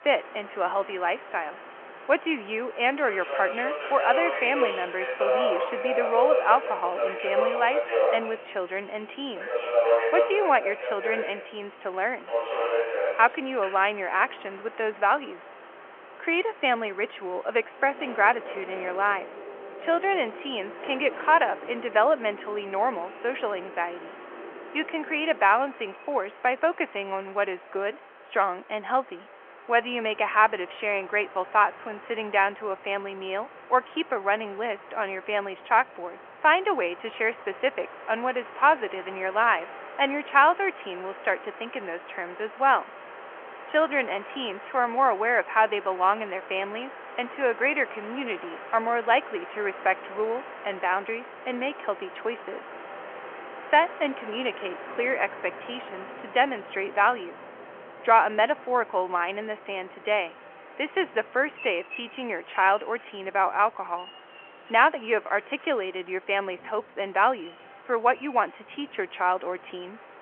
fit into a healthy lifestyle? What do you and or your partner or other family members believe should be the role of alcohol in family life and with children and teens? What do you want your children and teens to learn? How can you align your actions with those values? Create a family ritual of expressing gratitude in your lives. Children and teens can get caught up in developmentally normal social anxiety. You can create a balancing force by focusing on what is good, strong, and healthy. Whether you make a habit of sharing grateful thoughts when sitting down to a family meal or keep a running list on your family's chalkboard, find a way to share specifics on what is positive in your lives, and your child or teen will start to think in those terms as well. Children and teens who are more aware of how they belong in their families and to a greater community are more likely to respect rules and boundaries and make healthy choices. Set and communicate clear expectations to demonstrate values. Draw a metaphorical line in the sand today. This is the first day of teaching your child or teen about alcohol. Now that you have articulated your family's hopes and values for what you want to teach your child or teen,